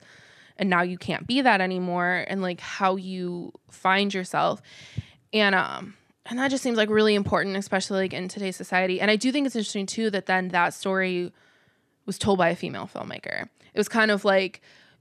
and now you can't be that anymore and like how you find yourself and um and that just seems like really important especially like in today's society. And I do think it's interesting too that then that story was told by a female filmmaker. It was kind of like